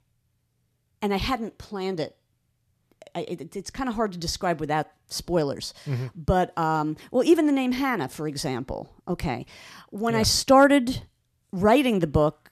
and i hadn't planned it I, it, it's kind of hard to describe without spoilers, mm-hmm. but um, well, even the name Hannah, for example. Okay, when yeah. I started writing the book,